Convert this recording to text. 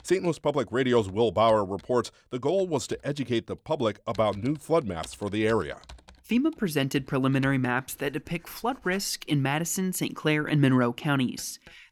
St. Louis Public Radio's Will Bauer reports the goal was to educate the public about new flood maps for the area. FEMA presented preliminary maps that depict flood risk in Madison, St. Clair, and Monroe counties.